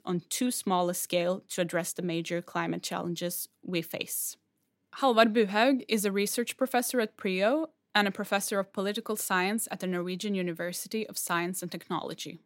on too small a scale to address the major climate challenges we face. Halvard Buheg is a research professor at PRIO and a professor of political science at the Norwegian University of Science and Technology